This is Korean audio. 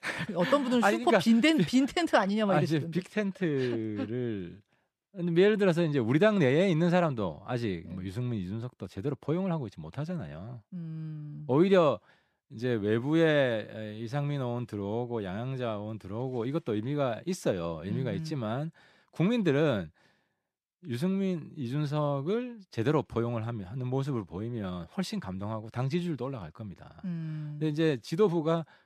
어떤 분은 슈퍼빈텐, 그러니까, 빈 텐트 아니냐 말이죠. 빅 텐트를 예를 들어서 이제 우리 당 내에 있는 사람도 아직 음. 뭐 유승민, 이준석도 제대로 포용을 하고 있지 못하잖아요. 음. 오히려 이제 외부의 이상민 원 들어오고 양양자원 들어오고 이것도 의미가 있어요. 의미가 음. 있지만 국민들은. 유승민, 이준석을 제대로 포용을 하는 모습을 보이면 훨씬 감동하고 당 지지율도 올라갈 겁니다. 그런데 음. 이제 지도부가